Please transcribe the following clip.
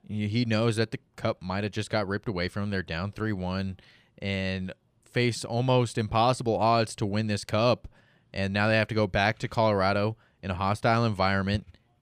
he knows that the cup might have just got ripped away from them they're down 3-1 and face almost impossible odds to win this cup and now they have to go back to colorado in a hostile environment